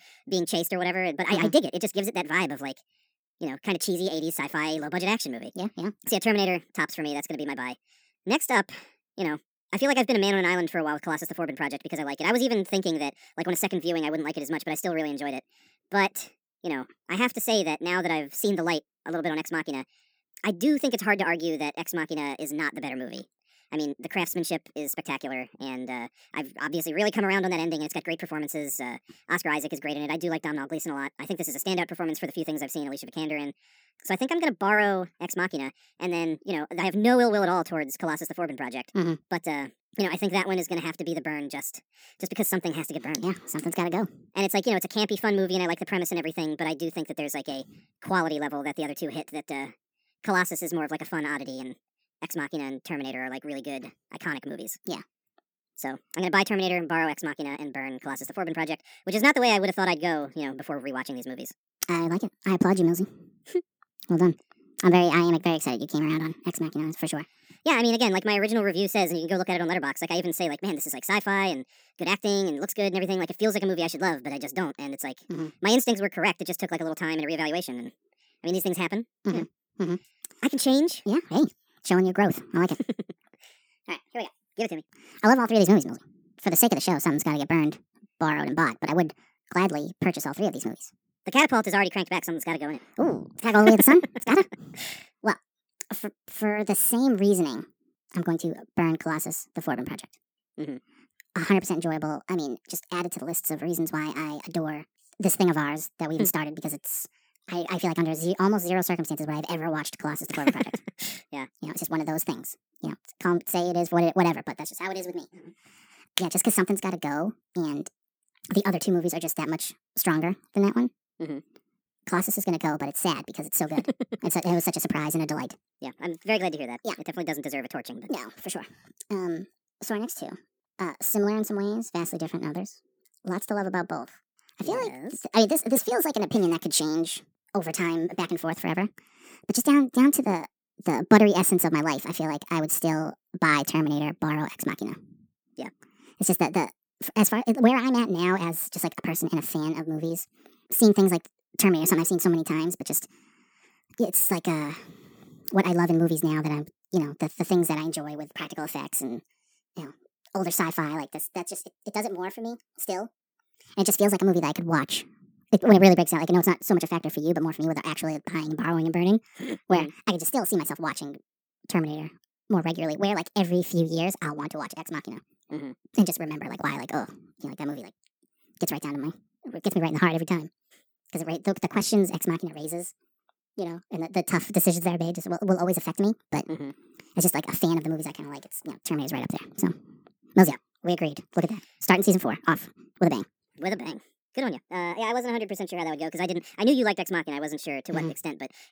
being chased or whatever but i mm-hmm. i dig it it just gives it that vibe of like you know kind of cheesy 80s sci-fi low budget action movie yeah yeah see so yeah, a terminator tops for me that's gonna be my buy next up you know I feel like I've been a man on an island for a while with Colossus the Forbidden Project because I like it. I was even thinking that, like, on a second viewing, I wouldn't like it as much, but I still really enjoyed it. But, you know, I have to say that now that I've seen the light a little bit on X Machina, I do think it's hard to argue that Ex Machina is not the better movie i mean the craftsmanship is spectacular and uh, i've obviously really come around on that ending and it's got great performances uh, oscar isaac is great in it i do like Domhnall gleason a lot i think this is a standout performance for the few things i've seen alicia vikander in so i think i'm going to borrow ex machina and then you know i have no ill will at all towards colossus the forbin project mm-hmm. but uh, you know i think that one is going to have to be the burn just just because something has to get burned yeah something's got to go and it's like you know it's a campy fun movie and i like the premise and everything but i do think that there's like a quality level that the other two hit that uh colossus is more of like a fun oddity and ex machina and terminator are like really good iconic movies yeah so I'm gonna buy Terminator, borrow Ex Machina, and burn Colossus: The Forbidden Project, which is not the way I would have thought I'd go. You know, before rewatching these movies, I like it. I applaud you, Milsey. well done. I'm very, I am very excited. You came around on Ex Machina for sure. Yeah, I mean, again, like my original review says, and you can go look at it on Letterbox. Like I even say, like, man, this is like sci-fi and. Good acting and looks good and everything. Like it feels like a movie I should love, but I just don't. And it's like mm-hmm. my instincts were correct. It just took like a little time and a reevaluation. And I mean, these things happen. Mm-hmm. You know. mm-hmm. I can change. Yeah, hey, showing your growth. I like it. all right, here we go. Give it to me. I love all three of these movies, Milzy. For the sake of the show, something's got to get burned, borrowed, and bought. But I would gladly purchase all three of these movies the catapult is already cranked back something's gotta go in it Ooh. it's gotta go all the way to the sun it's gotta well for for the same reasoning i'm going to burn colossus the forbin project a hundred percent enjoyable i mean just added to the lists of reasons why i adore this thing of ours that we even mm. started because it's I, I feel like under ze- almost zero circumstances would I have ever watched Colossus: The Forbidden Project? yeah, you know it's just one of those things. You know, call say it is for what it whatever, but that's just how it is with me. Mm-hmm. Yeah, just because something's got to go, and the other two movies are just that much stronger than that one. Mm-hmm. Colossus is going to go, but it's sad because it's so good. it's a, it was such a surprise and a delight yeah i'm very glad to hear that yeah it definitely doesn't deserve a torching but no for sure um, so our next two uh similar in some ways vastly different in others lots to love about both i feel yes. like th- i mean this this feels like an opinion that could change over time back and forth forever but just down down to the the buttery essence of my life i feel like i would still buy Terminator borrow ex machina yeah it's just the the as far as where I'm at now as just like a person and a fan of movies seeing things like Terminator something I've seen so many times but just it's like uh what I love in movies now that I'm you know the the things that I enjoy with practical effects and you know older sci-fi like this that's just it it does it more for me still. And it just feels like a movie that I could watch it, when it really breaks down. Like, I know it's not so much a factor for you, but more for me, with actually buying and borrowing and burning, where mm. I could just still see myself watching Terminator more regularly, where like every few years I'll want to watch Ex Machina mm-hmm. and just remember like why, like, oh, you know, like that movie like, gets right down to my. It gets me right in the heart every time because the, the questions ex machina raises you know and the, the tough decisions that are made just will, will always affect me but mm-hmm. as just like a fan of the movies i kind of like it's you know terminates right up there so Milsio, we agreed look at that starting season four off with a bang with a bang good on you uh, yeah i wasn't 100% sure how that would go because i didn't i knew you liked x-mock and i wasn't sure to mm-hmm. what extent but